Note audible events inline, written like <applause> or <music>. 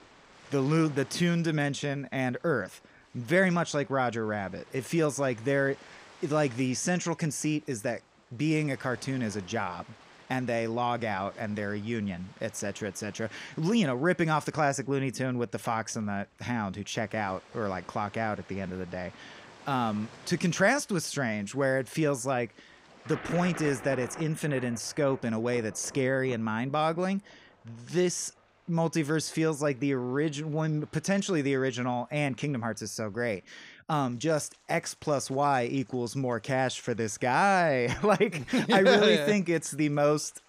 the looney lo- the tune dimension and earth very much like roger rabbit it feels like they're like the central conceit is that being a cartoon is a job and they log out and they're a union etc etc you know ripping off the classic looney tune with the fox and the hound who check out or like clock out at the end of the day um, to contrast with strange where it feels like the point is that it's infinite in scope in a way that's scary and mind boggling this Multiverse feels like the original one potentially the original and Kingdom Hearts is so great. Um, just x plus y equals more cash for this guy. <laughs> like yeah, I really yeah. think it's the most